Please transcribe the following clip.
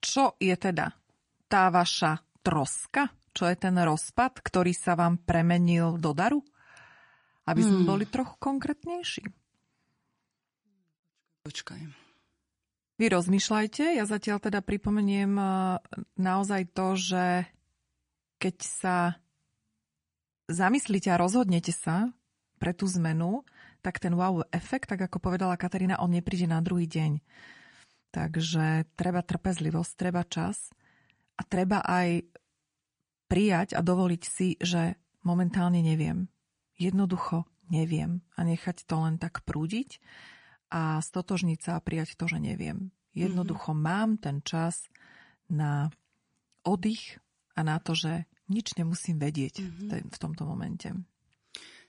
čo je teda tá vaša troska? Čo je ten rozpad, ktorý sa vám premenil do daru? Aby sme hmm. boli trochu konkrétnejší. Počkaj. Vy rozmýšľajte. Ja zatiaľ teda pripomeniem naozaj to, že keď sa zamyslíte a rozhodnete sa pre tú zmenu, tak ten wow efekt, tak ako povedala Katarína, on nepríde na druhý deň. Takže treba trpezlivosť, treba čas a treba aj prijať a dovoliť si, že momentálne neviem. Jednoducho neviem a nechať to len tak prúdiť a stotožniť sa a prijať to, že neviem. Jednoducho mm-hmm. mám ten čas na oddych a na to, že nič nemusím vedieť mm-hmm. v tomto momente.